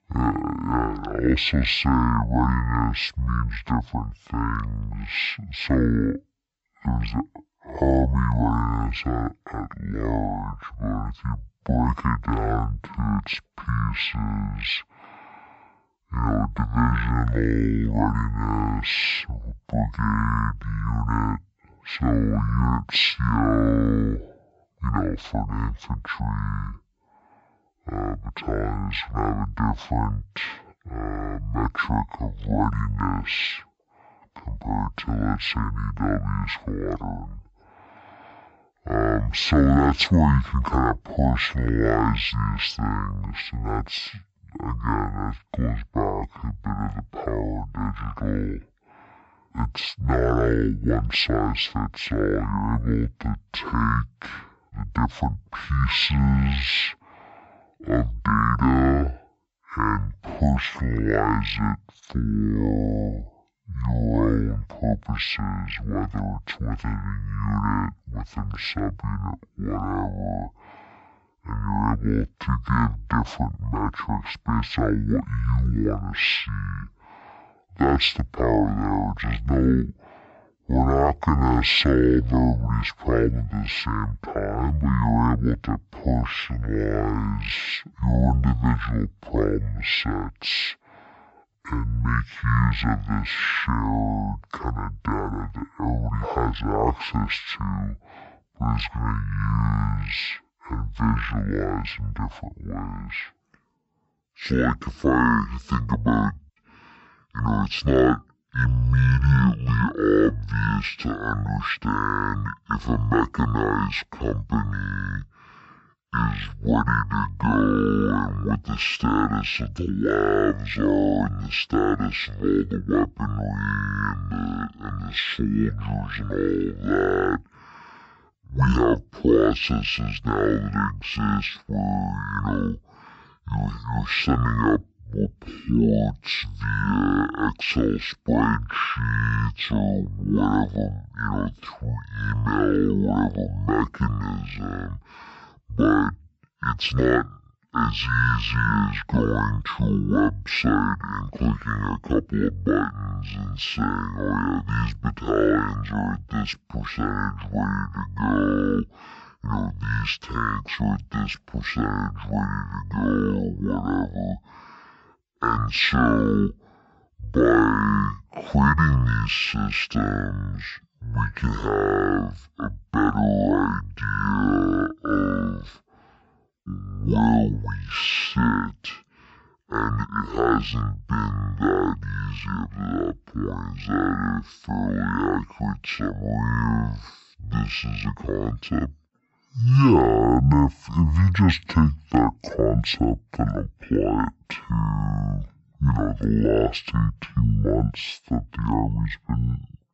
Yeah, and also say readiness means different things. So. There's the army readiness at, at large, but if you break it down into its pieces, you know divisional readiness, brigade unit. So a unit CO, you know, for an infantry uh, battalion is going to have a different uh, metric of readiness compared to, let's say, an EW squadron. Um, so that's where you can kind of personalize these things, and that's again that goes back a bit of the power of digital. It's not all one size fits all. You're able to take the different pieces of data. And personalize it for your own purposes, whether it's within a unit, within a subunit, whatever. And you're able to give different metrics based on what you want to see. That's the power there. Just know we're not gonna solve everybody's problem at the same time, but you're able to personalize your individual problem sets and make use of this shared kind of data that everybody has access to, but is gonna use and visualize in different ways. So like if I think about, you know, it's not immediately obvious to understand if a mechanized company is ready to go and what the status of the labs are and the status of all the weaponry and the and the soldiers and all of that. We have processes now that exist where, you know, you're you're sending up reports via Excel spreadsheets or whatever, you know, through email or whatever mechanism, but it's not as easy as going to a website and clicking a couple of buttons and saying, oh yeah, these battalions are at this percentage ready to go. You know, these tanks are at this percentage ready to go or whatever. And so by creating these systems, we can have a better idea of where we sit. And it hasn't been that easy up to that point. Is that a fairly accurate summary of this as a concept? Yeah, and if, if you just take that concept and apply it to, you know, the last 18 months that the Army's been